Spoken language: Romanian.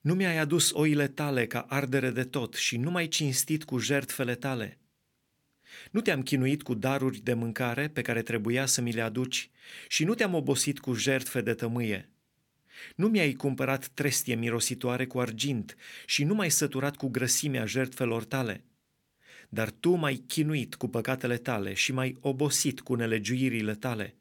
Nu mi-ai adus oile tale ca ardere de tot și nu m-ai cinstit cu jertfele tale?" Nu te-am chinuit cu daruri de mâncare pe care trebuia să mi le aduci, și nu te-am obosit cu jertfe de tămâie. Nu mi-ai cumpărat trestie mirositoare cu argint, și nu m-ai săturat cu grăsimea jertfelor tale. Dar tu m-ai chinuit cu păcatele tale și m-ai obosit cu nelegiuirile tale.